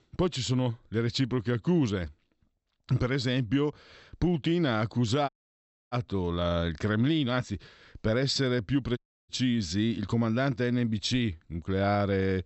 Poi ci sono le reciproche accuse. Per esempio Putin ha accusato la, il Cremlino, anzi per essere più precisi il comandante NBC nucleare